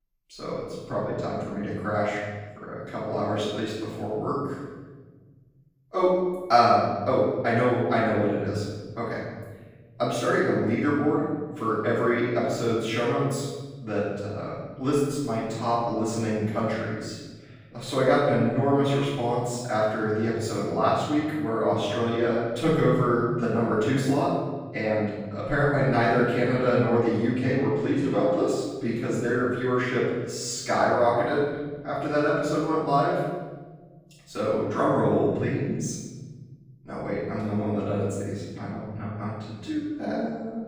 so it's probably time for me to crash for a couple hours at least before work. Oh, um oh, I know I know what it is. Okay. I'm starting a leaderboard for every episode's show notes that uh, lists my top listening countries. So, I got an enormous response after the episode last week where Australia took over the number two slot, and apparently neither Canada nor the UK were pleased about this because their viewership skyrocketed after that episode went live. So, drumroll, please. No, wait, I'm the only one that edits these, and I don't know how to do